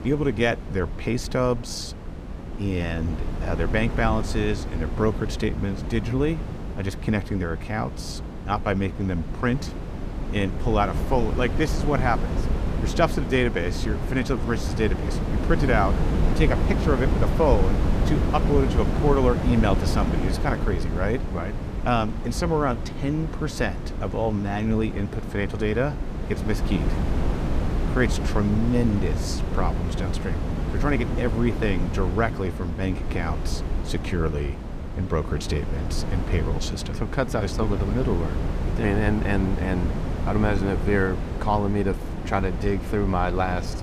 be able to get their pay stubs and uh, their bank balances and their brokerage statements digitally by just connecting their accounts, not by making them print and pull out a full, like this is what happens. Your stuff's in a database. Your financial information a database. You print it out. You take a picture of it with a phone to upload it to a portal or email to somebody. It's kind of crazy, right? Right. Um, and somewhere around 10% of all manually input financial data gets miskeyed. It creates tremendous problems downstream. So they're trying to get everything directly from bank accounts securely and brokerage statements and payroll systems. So it cuts out a little bit of middle work. I mean, and and, and i imagine if they're Calling me to f- try to dig through my last